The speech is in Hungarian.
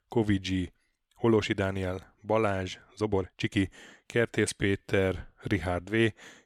Kovicsi, Holosi Dániel, Balázs, Zobor, Csiki, Kertész Péter, Rihárd V,